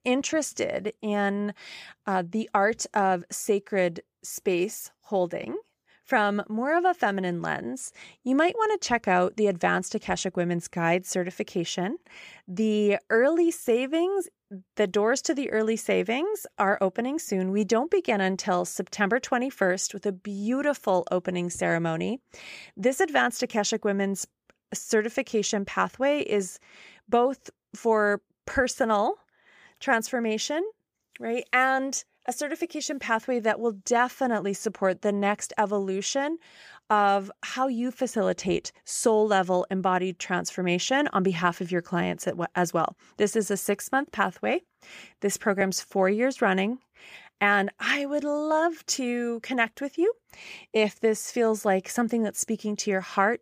interested in uh, the art of sacred space holding, from more of a feminine lens you might want to check out the advanced akashic women's guide certification the early savings the doors to the early savings are opening soon we don't begin until september 21st with a beautiful opening ceremony this advanced akashic women's certification pathway is both for personal transformation right and a certification pathway that will definitely support the next evolution of how you facilitate soul level embodied transformation on behalf of your clients as well. This is a six month pathway, this program's four years running and i would love to connect with you if this feels like something that's speaking to your heart